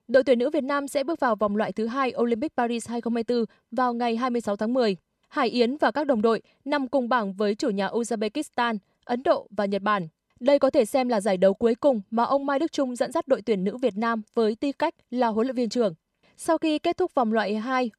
Đội tuyển nữ Việt Nam sẽ bước vào vòng loại thứ hai Olympic Paris 2024 vào ngày 26 tháng 10. Hải Yến và các đồng đội nằm cùng bảng với chủ nhà Uzbekistan, Ấn Độ và Nhật Bản. Đây có thể xem là giải đấu cuối cùng mà ông Mai Đức Trung dẫn dắt đội tuyển nữ Việt Nam với tư cách là huấn luyện viên trưởng. Sau khi kết thúc vòng loại 2